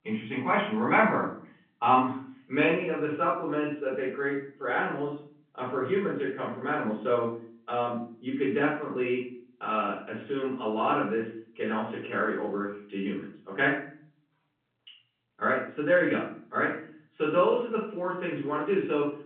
interesting question. Remember, um, many of the supplements that they create for animals, are for humans, that come from animals. So um, you could definitely uh, assume a lot of this can also carry over to humans. Okay. All right. So there you go. All right. So those are the four things we want to do. So